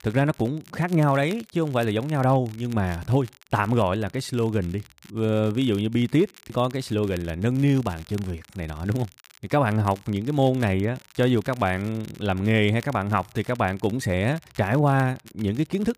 thực ra nó cũng khác nhau đấy chứ không phải là giống nhau đâu nhưng mà thôi tạm gọi là cái slogan đi ví dụ như bt có cái slogan là nâng niu bàn chân việt này nọ đúng không thì các bạn học những cái môn này á cho dù các bạn làm nghề hay các bạn học thì các bạn cũng sẽ trải qua những cái kiến